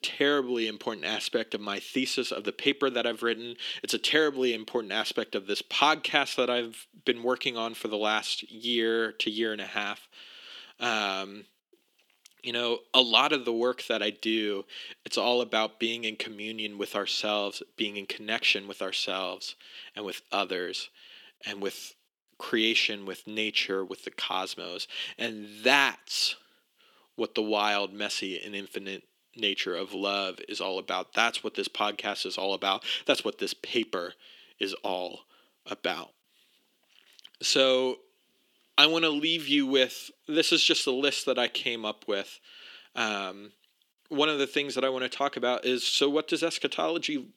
terribly important aspect of my thesis of the paper that i've written it's a terribly important aspect of this podcast that i've been working on for the last year to year and a half um, you know a lot of the work that i do it's all about being in communion with ourselves being in connection with ourselves and with others and with creation with nature with the cosmos and that's what the wild messy and infinite Nature of love is all about. That's what this podcast is all about. That's what this paper is all about. So I want to leave you with this is just a list that I came up with. Um, one of the things that I want to talk about is so, what does eschatology